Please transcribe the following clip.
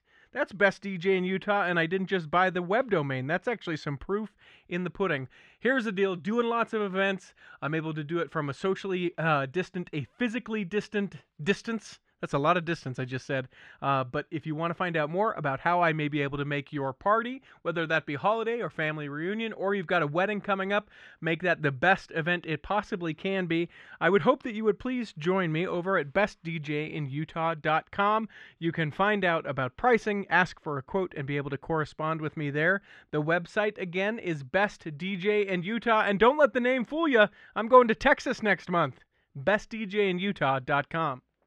that's best dj in utah and i didn't just buy the web domain that's actually some proof in the pudding here's the deal doing lots of events i'm able to do it from a socially uh, distant a physically distant distance that's a lot of distance, I just said. Uh, but if you want to find out more about how I may be able to make your party, whether that be holiday or family reunion, or you've got a wedding coming up, make that the best event it possibly can be, I would hope that you would please join me over at bestdjinutah.com. You can find out about pricing, ask for a quote, and be able to correspond with me there. The website, again, is bestdjinutah. And don't let the name fool you. I'm going to Texas next month. bestdjinutah.com.